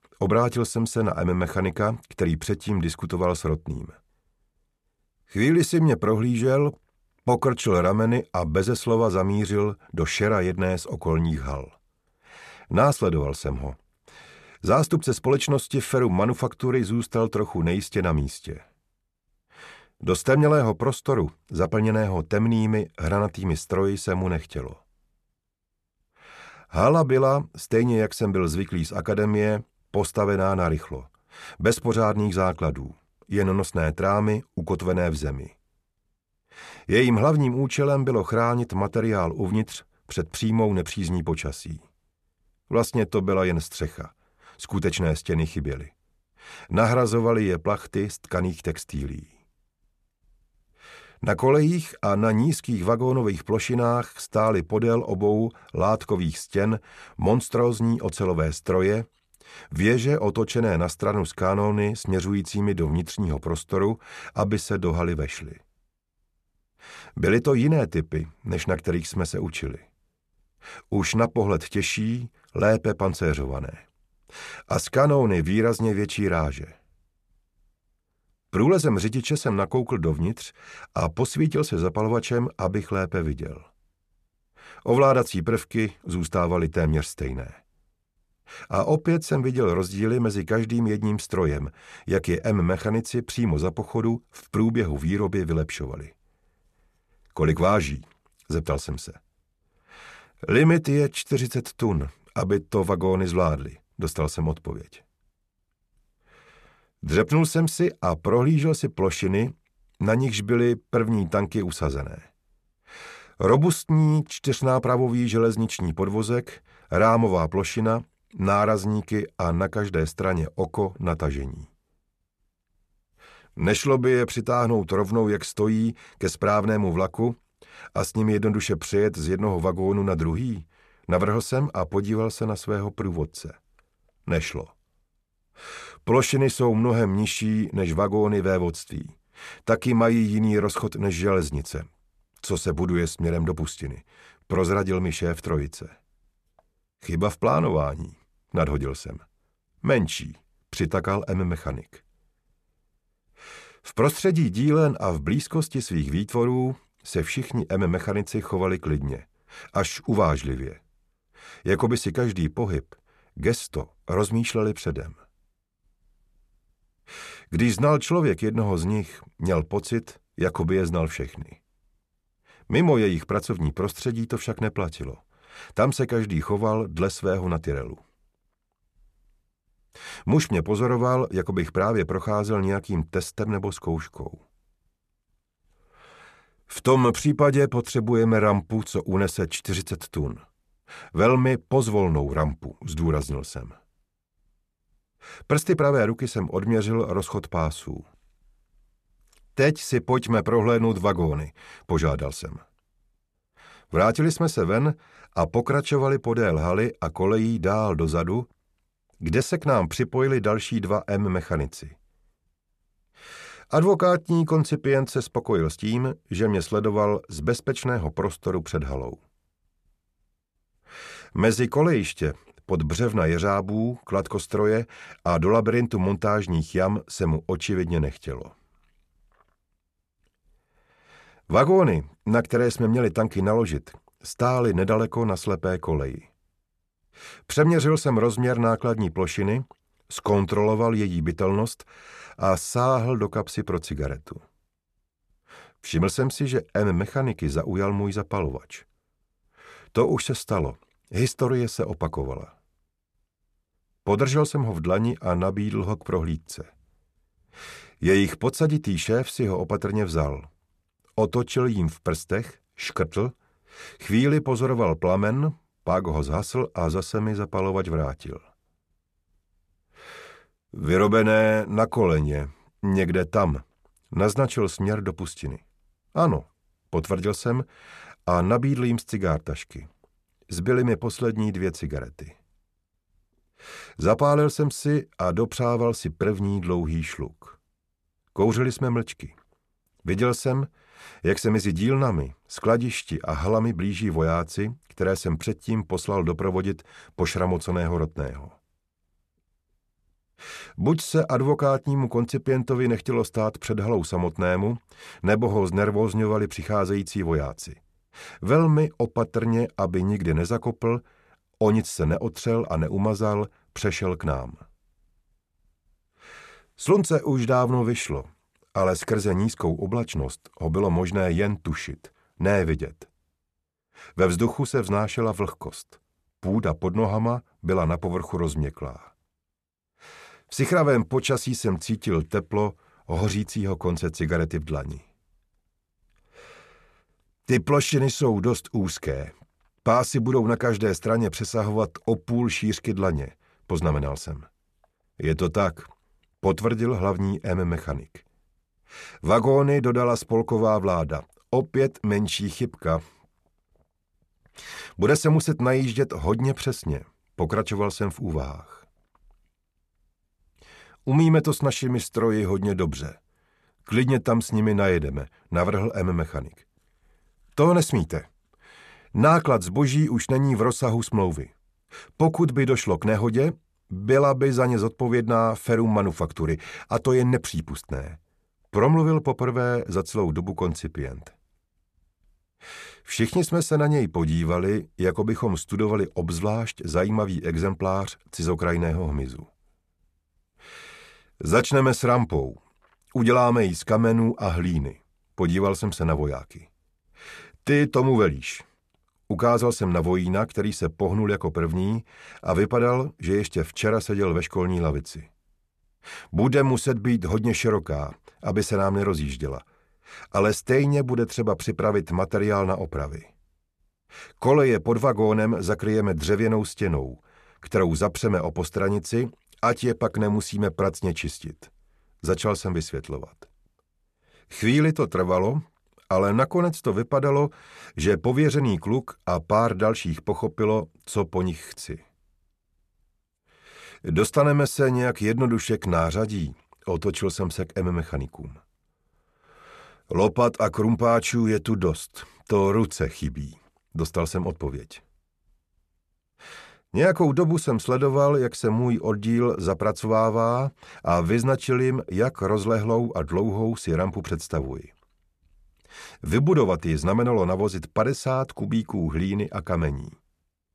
Obrátil jsem se na M. Mechanika, který předtím diskutoval s rotným. Chvíli si mě prohlížel, Pokrčil rameny a beze slova zamířil do šera jedné z okolních hal. Následoval jsem ho. Zástupce společnosti Feru Manufaktury zůstal trochu nejistě na místě. Do stemnělého prostoru, zaplněného temnými hranatými stroji, se mu nechtělo. Hala byla, stejně jak jsem byl zvyklý z akademie, postavená na rychlo, bez pořádných základů, jen nosné trámy ukotvené v zemi. Jejím hlavním účelem bylo chránit materiál uvnitř před přímou nepřízní počasí. Vlastně to byla jen střecha. Skutečné stěny chyběly. Nahrazovaly je plachty z tkaných textílí. Na kolejích a na nízkých vagónových plošinách stály podél obou látkových stěn monstrózní ocelové stroje, věže otočené na stranu z kanóny směřujícími do vnitřního prostoru, aby se do haly vešly. Byly to jiné typy, než na kterých jsme se učili. Už na pohled těžší, lépe pancéřované. A s kanóny výrazně větší ráže. Průlezem řidiče jsem nakoukl dovnitř a posvítil se zapalovačem, abych lépe viděl. Ovládací prvky zůstávaly téměř stejné. A opět jsem viděl rozdíly mezi každým jedním strojem, jak je M-mechanici přímo za pochodu v průběhu výroby vylepšovali. Kolik váží? zeptal jsem se. Limit je 40 tun, aby to vagóny zvládly, dostal jsem odpověď. Dřepnul jsem si a prohlížel si plošiny, na nichž byly první tanky usazené. Robustní čtyřnápravový železniční podvozek, rámová plošina, nárazníky a na každé straně oko natažení. Nešlo by je přitáhnout rovnou, jak stojí, ke správnému vlaku a s ním jednoduše přejet z jednoho vagónu na druhý? Navrhl jsem a podíval se na svého průvodce. Nešlo. Plošiny jsou mnohem nižší než vagóny vévodství. Taky mají jiný rozchod než železnice. Co se buduje směrem do pustiny? Prozradil mi šéf trojice. Chyba v plánování, nadhodil jsem. Menší, přitakal M. Mechanik. V prostředí dílen a v blízkosti svých výtvorů se všichni M mechanici chovali klidně, až uvážlivě. Jako by si každý pohyb, gesto rozmýšleli předem. Když znal člověk jednoho z nich, měl pocit, jako by je znal všechny. Mimo jejich pracovní prostředí to však neplatilo. Tam se každý choval dle svého natyrelu. Muž mě pozoroval, jako bych právě procházel nějakým testem nebo zkouškou. V tom případě potřebujeme rampu, co unese 40 tun. Velmi pozvolnou rampu, zdůraznil jsem. Prsty pravé ruky jsem odměřil rozchod pásů. Teď si pojďme prohlédnout vagóny, požádal jsem. Vrátili jsme se ven a pokračovali podél haly a kolejí dál dozadu kde se k nám připojili další dva M mechanici. Advokátní koncipient se spokojil s tím, že mě sledoval z bezpečného prostoru před halou. Mezi kolejiště, pod břevna jeřábů, kladkostroje a do labirintu montážních jam se mu očividně nechtělo. Vagóny, na které jsme měli tanky naložit, stály nedaleko na slepé koleji. Přeměřil jsem rozměr nákladní plošiny, zkontroloval její bytelnost a sáhl do kapsy pro cigaretu. Všiml jsem si, že M. mechaniky zaujal můj zapalovač. To už se stalo. Historie se opakovala. Podržel jsem ho v dlaní a nabídl ho k prohlídce. Jejich podsaditý šéf si ho opatrně vzal. Otočil jim v prstech, škrtl, chvíli pozoroval plamen. Pák ho zhasl a zase mi zapalovat vrátil. Vyrobené na koleně, někde tam naznačil směr do pustiny. Ano, potvrdil jsem a nabídl jim z cigártašky. Zbyly mi poslední dvě cigarety. Zapálil jsem si a dopřával si první dlouhý šluk. Kouřili jsme mlčky. Viděl jsem, jak se mezi dílnami, skladišti a halami blíží vojáci, které jsem předtím poslal doprovodit pošramoceného rotného. Buď se advokátnímu koncipientovi nechtělo stát před halou samotnému, nebo ho znervozňovali přicházející vojáci. Velmi opatrně, aby nikdy nezakopl, o nic se neotřel a neumazal, přešel k nám. Slunce už dávno vyšlo. Ale skrze nízkou oblačnost ho bylo možné jen tušit, ne vidět. Ve vzduchu se vznášela vlhkost. Půda pod nohama byla na povrchu rozměklá. V sichravém počasí jsem cítil teplo hořícího konce cigarety v dlaní. Ty plošiny jsou dost úzké. Pásy budou na každé straně přesahovat o půl šířky dlaně, poznamenal jsem. Je to tak, potvrdil hlavní M. Mechanik. Vagóny dodala spolková vláda. Opět menší chybka. Bude se muset najíždět hodně přesně, pokračoval jsem v úvahách. Umíme to s našimi stroji hodně dobře. Klidně tam s nimi najedeme, navrhl M. Mechanik. To nesmíte. Náklad zboží už není v rozsahu smlouvy. Pokud by došlo k nehodě, byla by za ně zodpovědná ferum manufaktury a to je nepřípustné, promluvil poprvé za celou dobu koncipient. Všichni jsme se na něj podívali, jako bychom studovali obzvlášť zajímavý exemplář cizokrajného hmyzu. Začneme s rampou. Uděláme ji z kamenů a hlíny. Podíval jsem se na vojáky. Ty tomu velíš. Ukázal jsem na vojína, který se pohnul jako první a vypadal, že ještě včera seděl ve školní lavici. Bude muset být hodně široká, aby se nám nerozjížděla. Ale stejně bude třeba připravit materiál na opravy. Koleje pod vagónem zakryjeme dřevěnou stěnou, kterou zapřeme o postranici, ať je pak nemusíme pracně čistit. Začal jsem vysvětlovat. Chvíli to trvalo, ale nakonec to vypadalo, že pověřený kluk a pár dalších pochopilo, co po nich chci. Dostaneme se nějak jednoduše k nářadí, otočil jsem se k M Lopat a krumpáčů je tu dost, to ruce chybí, dostal jsem odpověď. Nějakou dobu jsem sledoval, jak se můj oddíl zapracovává a vyznačil jim, jak rozlehlou a dlouhou si rampu představuji. Vybudovat ji znamenalo navozit 50 kubíků hlíny a kamení.